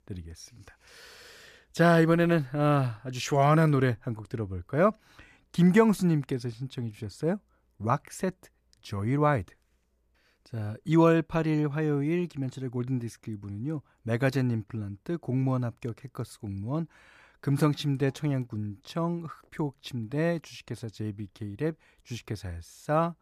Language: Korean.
드리겠습니다. 자, 이번에는 아, 아주 시원한 노래 한곡 들어볼까요? 김경수님께서 신청해 주셨어요. 락세트, 조이 와이 자 2월 8일 화요일 김현철의 골든디스크 이브는요. 메가젠 임플란트, 공무원 합격, 해커스 공무원, 금성 침대, 청양군청, 흑표 침대, 주식회사 JBK랩, 주식회사 에사